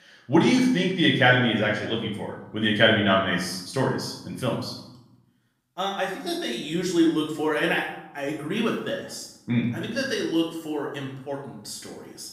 what do you think the Academy is actually looking for when the Academy nominates stories and films? Uh, I think that they usually look for, and I, I agree with this. Mm. I think that they look for important stories.